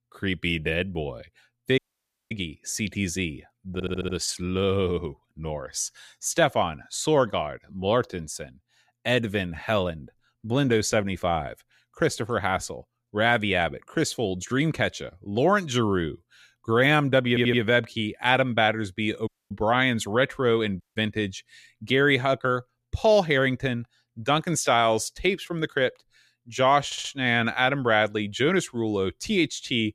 Creepy Dead Boy, Figgy, CTZ, The Slow... Norris, Stefan Sorgard, Mortensen, Edvin Helland, Blindo75, Christopher Hassel, Ravi Abbott, Chris Fold, Dreamcatcher, Laurent Giroux, Graham W. Vebke, Adam Battersby, O'Brien's Retro and Vintage, Gary Hucker, Paul Harrington, Duncan Styles, Tapes from the Crypt, Josh Nan, Adam Bradley, Jonas Rulo, THT,